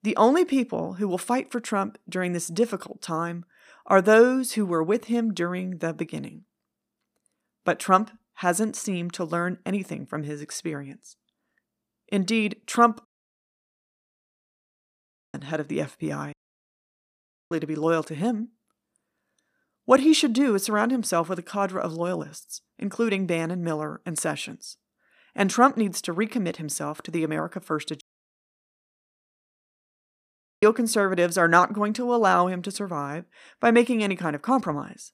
The only people who will fight for Trump during this difficult time are those who were with him during the beginning. But Trump hasn't seemed to learn anything from his experience. Indeed, Trump Lieberman head of the FBI, likely to be loyal to him. What he should do is surround himself with a cadre of loyalists, including Bannon, Miller, and Sessions. And Trump needs to recommit himself to the America First agenda, neoconservatives are not going to allow him to survive by making any kind of compromise.